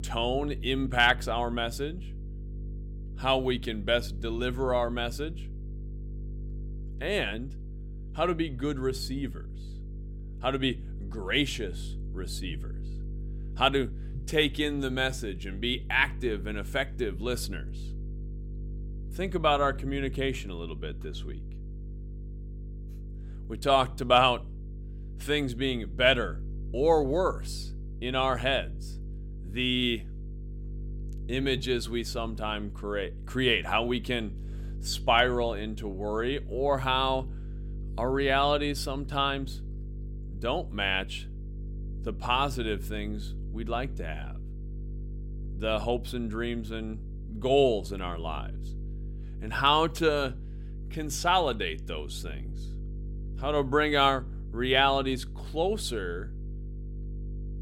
tone impacts our message, how we can best deliver our message, and how to be good receivers, how to be gracious receivers, how to take in the message and be active and effective listeners. Think about our communication a little bit this week. We talked about things being better. Or worse, in our heads, the images we sometimes create, how we can spiral into worry, or how our realities sometimes don't match the positive things we'd like to have, the hopes and dreams and goals in our lives, and how to consolidate those things, how to bring our realities closer.